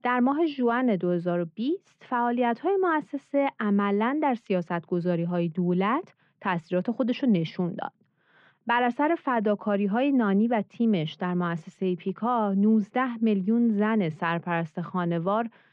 در ماه جوان 2020 فعالیت های مؤسسه عملا در سیاست های دولت تاثیرات خودش را نشون داد. بر اثر فداکاری های نانی و تیمش در مؤسسه پیکا 19 میلیون زن سرپرست خانوار